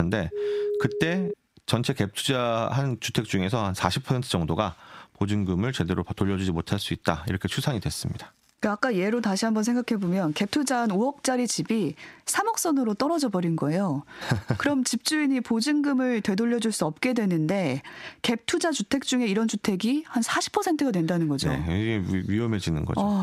그때 전체 갭 투자 한 주택 중에서 한40% 정도가 보증금을 제대로 돌려주지 못할 수 있다 이렇게 추산이 됐습니다. 아까 예로 다시 한번 생각해 보면 갭 투자한 5억짜리 집이 3억 선으로 떨어져 버린 거예요. 그럼 집주인이 보증금을 되돌려줄 수 없게 되는데 갭 투자 주택 중에 이런 주택이 한 40%가 된다는 거죠. 네, 이게 위험해지는 거죠. 어...